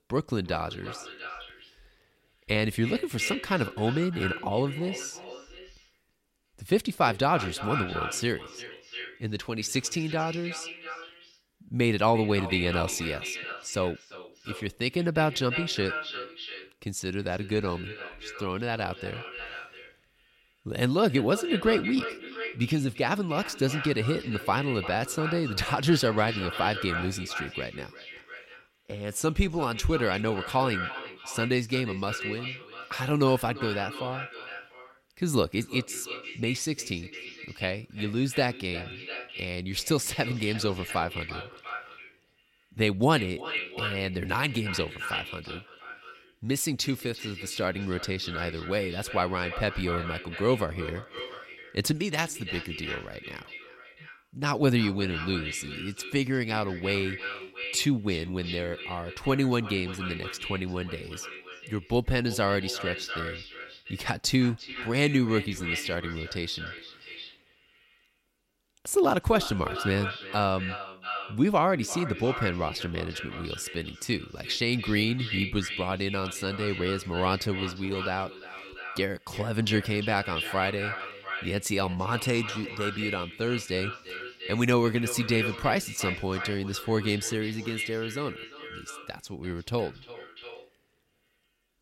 Brooklyn Dodgers. And if you're looking for some kind of omen in all of this, the 55 Dodgers won the World Series. And the 2016 Dodgers made it all the way to the NLCS. So if you're thinking about jumping ship, consider that a good omen. Just throwing that out there. And look, it wasn't a great week. Because if Gavin Lux doesn't get a hit in the final of bat Sunday, the Dodgers are riding a five game losing streak right now. And some people on Twitter I know we're calling Sunday's game a must win. I don't know if I'd go that far because look, it, it's May 16th, okay? You lose that game and you're still seven games over 500. They won it and they're nine games over 500, missing two-fifths of the starting rotation either way. That's why Ryan Pepio and Michael Grove are here. And to me, that's the bigger deal right now. Not whether you win or lose. It's figuring out a way to win when there are 21 games in the next 21 days. Your bullpen is already stretched thin. You got two brand new rookies in the starting rotation. That's a lot of question marks, man. Um, we've already seen the bullpen roster management wheel spinning, too. Like Shane Green, he was brought in on Sunday. Reyes Moranta was wheeled out. Garrett Clevenger came back on Friday yet see debuted on thursday and we know we're going to see david price at some point during this four game series against arizona at least that's what we were told